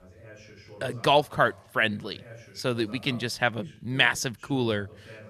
a golf cart friendly, so that we can just have a massive cooler